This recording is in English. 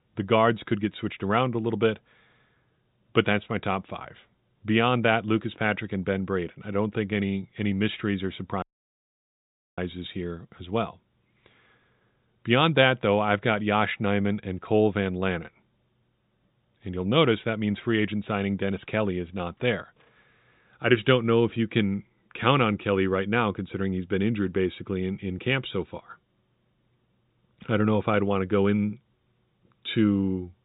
The guards could get switched around a little bit, but that's my top five. Beyond that, Lucas Patrick and Ben Braden. I don't think any, any mysteries or surprises here as well. Beyond that, though, I've got Yash Nyman and Cole Van Lanen. And you'll notice that means free agent signing Dennis Kelly is not there. I just don't know if you can. Count on Kelly right now, considering he's been injured basically in, in camp so far. I don't know if I'd want to go in to